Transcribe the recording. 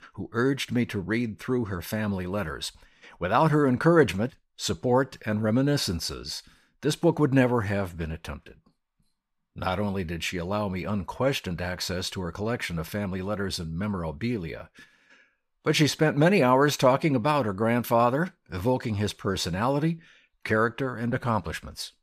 who urged me to read through her family letters. Without her encouragement, support, and reminiscences, this book would never have been attempted. Not only did she allow me unquestioned access to her collection of family letters and memorabilia, but she spent many hours talking about her grandfather, evoking his personality, character, and accomplishments.